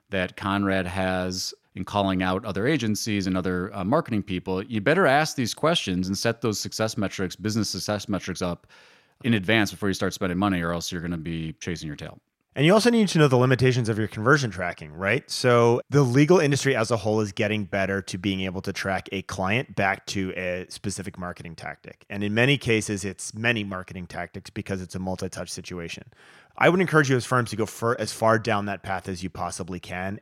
that Conrad has in calling out other agencies and other uh, marketing people you better ask these questions and set those success metrics business success metrics up in advance before you start spending money or else you're going to be chasing your tail and you also need to know the limitations of your conversion tracking right so the legal industry as a whole is getting better to being able to track a client back to a specific marketing tactic and in many cases it's many marketing tactics because it's a multi-touch situation i would encourage you as firms to go for as far down that path as you possibly can